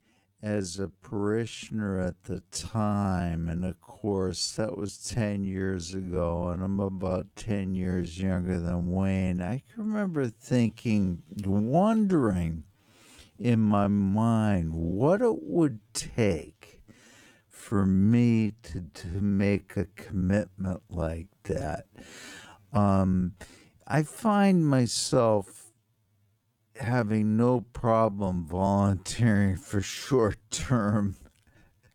As a parishioner at the time, and of course, that was 10 years ago, and I'm about 10 years younger than Wayne. I can remember thinking, wondering in my mind what it would take for me to, to make a commitment like that. Um, I find myself having no problem volunteering for short term.